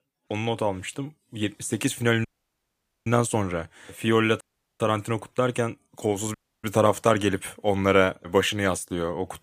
Onun not almıştım. 78 finalinden sonra Fiol ile Tarantino kutlarken kolsuz bir taraftar gelip onlara başını yaslıyor. O